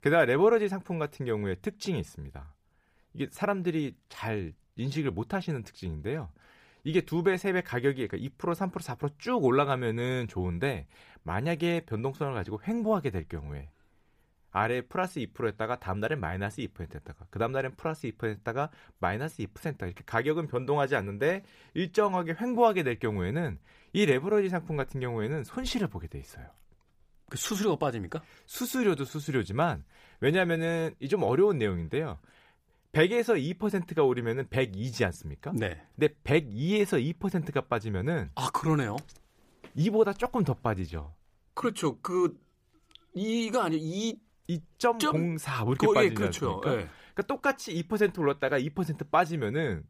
게다가 레버러지 상품 같은 경우에 특징이 있습니다 이게 사람들이 잘 인식을 못하시는 특징인데요 이게 두배세배 배 가격이 그러니까 이 프로 쭉 올라가면은 좋은데 만약에 변동성을 가지고 횡보하게 될 경우에 아래 플러스 2% 했다가 다음날엔 마이너스 2% 했다가 그 다음날엔 플러스 2% 했다가 마이너스 2% 했다가 이렇게 가격은 변동하지 않는데 일정하게 횡구하게될 경우에는 이 레버리지 상품 같은 경우에는 손실을 보게 돼 있어요. 그 수수료가 빠집니까? 수수료도 수수료지만 왜냐하면은 이좀 어려운 내용인데요. 100에서 2%가 오르면은 102지 않습니까? 네. 근데 102에서 2%가 빠지면은 아 그러네요. 2보다 조금 더 빠지죠. 그렇죠. 그 2가 아니에요. 2 이... (2.04) 점, 뭐 이렇게 예, 그니까 그렇죠. 네. 그러니까 똑같이 2 올랐다가 2 빠지면은